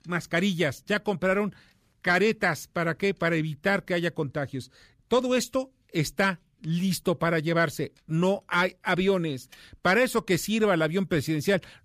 mascarillas, ya compraron caretas para qué, para evitar que haya contagios. Todo esto está listo para llevarse, no hay aviones, para eso que sirva el avión presidencial,